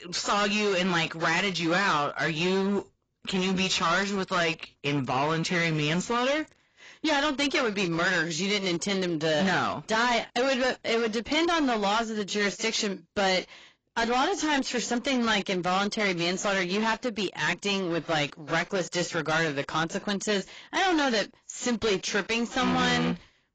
saw you and like ratted you out are you can you be charged with like involuntary manslaughter yeah i don't think it would be murder cuz you didn't intend him to no. die it would it would depend on the laws of the jurisdiction but a lot of times, for something like involuntary manslaughter, you have to be acting with like reckless disregard of the consequences. I don't know that simply tripping someone mm-hmm.